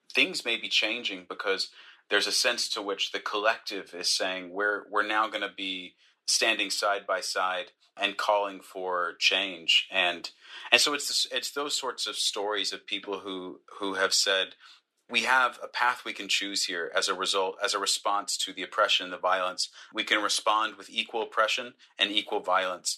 things may be changing because there's a sense to which the collective is saying, "We're we're now going to be standing side by side and calling for change." And and so, it's this, it's those sorts of stories of people who, who have said. We have a path we can choose here as a result, as a response to the oppression and the violence. We can respond with equal oppression and equal violence,